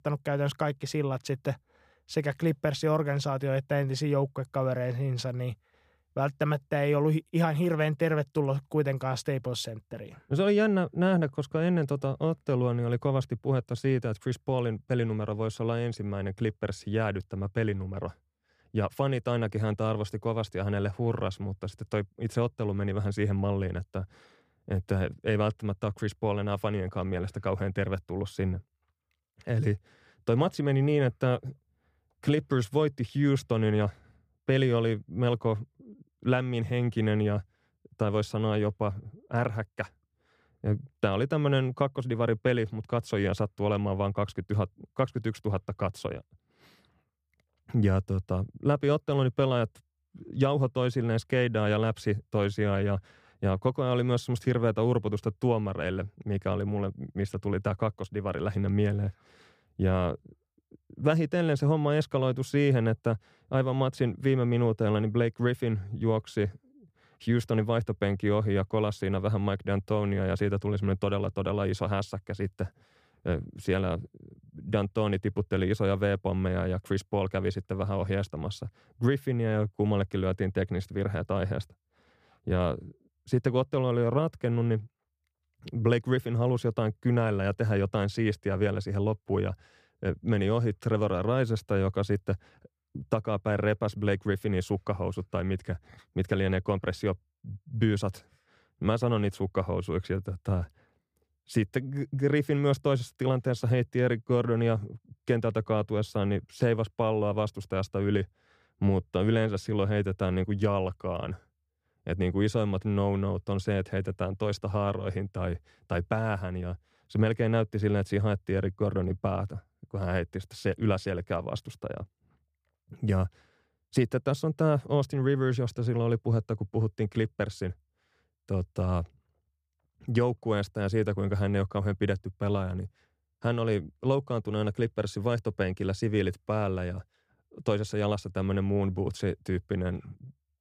käytännössä kaikki sillat sitten sekä Clippersin organisaatio että entisiä joukkuekavereihinsa, niin välttämättä ei ollut ihan hirveän tervetullut kuitenkaan Staples Centeriin. Ja se oli jännä nähdä, koska ennen tuota ottelua niin oli kovasti puhetta siitä, että Chris Paulin pelinumero voisi olla ensimmäinen Clippersin jäädyttämä pelinumero. Ja fanit ainakin häntä arvosti kovasti ja hänelle hurras, mutta sitten toi itse ottelu meni vähän siihen malliin, että, että ei välttämättä ole Chris Paul enää fanienkaan mielestä kauhean tervetullut sinne. Eli toi matsi meni niin, että Clippers voitti Houstonin ja peli oli melko lämmin henkinen ja tai voisi sanoa jopa ärhäkkä. Ja tämä oli tämmöinen kakkosdivari peli, mutta katsojia sattui olemaan vain 20 000, 21 000 katsoja, ja tota, läpi ottelun niin pelaajat jauho toisilleen skeidaa ja läpsi toisiaan. Ja, ja, koko ajan oli myös semmoista hirveätä urputusta tuomareille, mikä oli mulle, mistä tuli tämä kakkosdivari lähinnä mieleen. Ja vähitellen se homma eskaloitu siihen, että aivan matsin viime minuuteilla niin Blake Griffin juoksi Houstonin vaihtopenki ohi ja kolasi siinä vähän Mike D'Antonia ja siitä tuli semmoinen todella, todella iso hässäkkä sitten. Siellä D'Antoni tiputteli isoja V-pommeja ja Chris Paul kävi sitten vähän ohjeistamassa Griffinia ja kummallekin lyötiin tekniset virheet aiheesta. Ja sitten kun ottelu oli jo ratkennut, niin Blake Griffin halusi jotain kynäillä ja tehdä jotain siistiä vielä siihen loppuun ja meni ohi Trevor Raisesta, joka sitten takapäin repäs Blake Griffinin sukkahousut tai mitkä, mitkä lienee kompressiobyysat. Mä sanon niitä sukkahousuiksi, että sitten Griffin myös toisessa tilanteessa heitti eri Gordonia kentältä kaatuessaan, niin seivas palloa vastustajasta yli, mutta yleensä silloin heitetään niin kuin jalkaan. Et niin kuin isoimmat no-nout on se, että heitetään toista haaroihin tai, tai päähän, ja se melkein näytti silleen, että siinä haettiin eri Gordonin päätä, kun hän heitti sitä se yläselkää vastustajaa. Ja sitten tässä on tämä Austin Rivers, josta silloin oli puhetta, kun puhuttiin Clippersin. Tuota, joukkueesta ja siitä, kuinka hän ei ole kauhean pidetty pelaaja, niin hän oli loukkaantuneena Clippersin vaihtopenkillä siviilit päällä ja toisessa jalassa tämmöinen moon tyyppinen